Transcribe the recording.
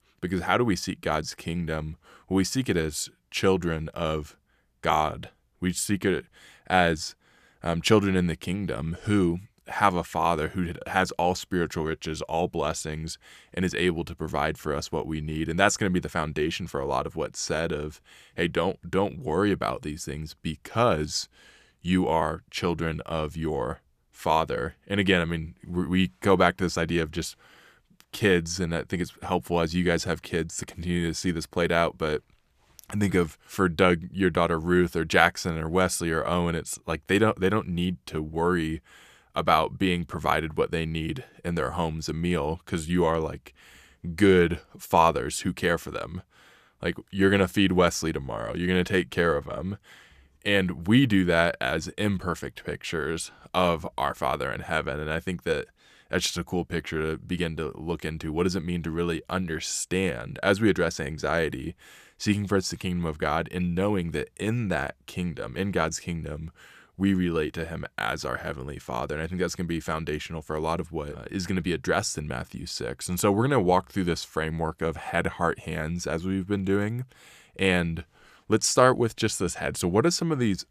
Because how do we seek God's kingdom? Well, we seek it as children of God. We seek it as um, children in the kingdom who have a father who has all spiritual riches, all blessings, and is able to provide for us what we need and that's going to be the foundation for a lot of what's said of hey don't don't worry about these things because you are children of your father. And again, I mean we, we go back to this idea of just, kids and I think it's helpful as you guys have kids to continue to see this played out but I think of for Doug your daughter Ruth or Jackson or Wesley or Owen it's like they don't they don't need to worry about being provided what they need in their homes a meal because you are like good fathers who care for them like you're gonna feed Wesley tomorrow you're gonna take care of them and we do that as imperfect pictures of our father in heaven and I think that that's just a cool picture to begin to look into. What does it mean to really understand as we address anxiety, seeking for us the kingdom of God, and knowing that in that kingdom, in God's kingdom, we relate to Him as our Heavenly Father? And I think that's going to be foundational for a lot of what uh, is going to be addressed in Matthew 6. And so we're going to walk through this framework of head, heart, hands as we've been doing. And let's start with just this head. So, what are some of these